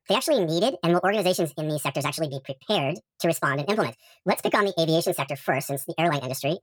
they actually needed and will organizations in these sectors actually be prepared to respond and implement Let's pick on the aviation sector first since the airline industry